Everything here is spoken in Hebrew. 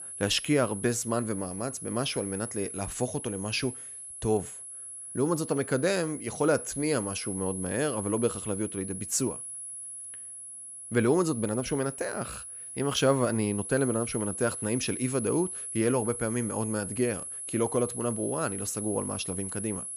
להשקיע הרבה זמן ומאמץ במשהו על מנת להפוך אותו למשהו טוב. לעומת זאת המקדם יכול להטמיע משהו מאוד מהר, אבל לא בהכרח להביא אותו לידי ביצוע. ולעומת זאת בן אדם שהוא מנתח, אם עכשיו אני נותן לבן אדם שהוא מנתח תנאים של אי ודאות, יהיה לו הרבה פעמים מאוד מאתגר. כי לא כל התמונה ברורה, אני לא סגור על מה השלבים קדימה.